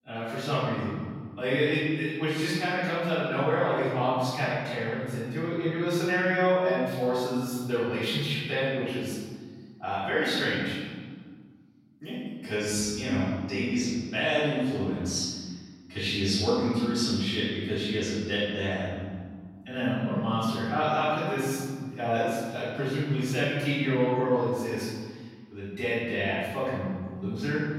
uh, for some reason. Like it, it which just kind of comes out of nowhere. Like his mom just kind of Karen's into into a scenario and forces their relationship to end, which is uh, very strange. Yeah, because you know Davey's a bad influence. Because she's working through some shit because she has a dead dad. I know. What a monster. How how could this uh, presumably 17-year-old girl exist with a dead dad? Fucking loser.